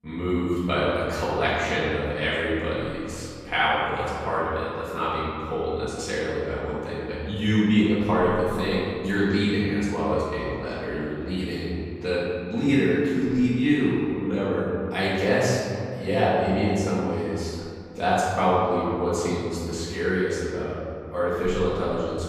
moved by like a collection of everybody's power that's a part of it that's not being pulled necessarily by one thing but you being a part of the thing you're leading as well as being led or you're leading the leader to lead you or whatever I guess. Yeah, maybe in some ways that's probably what seems the scariest about artificial intelligence.